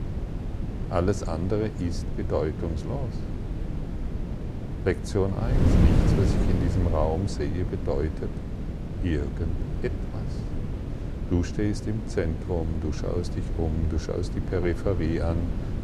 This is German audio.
Alles andere ist bedeutungslos. Lektion 1. Nichts, was ich in diesem Raum sehe, bedeutet, Irgendetwas. Du stehst im Zentrum, du schaust dich um, du schaust die Peripherie an